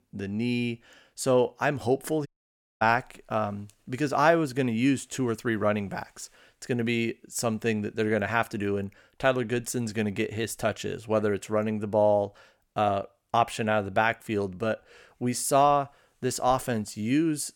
the knee. So I'm hopeful back, um, because I was going to use two or three running backs. Going to be something that they're going to have to do, and Tyler Goodson's going to get his touches whether it's running the ball, uh, option out of the backfield. But we saw this offense use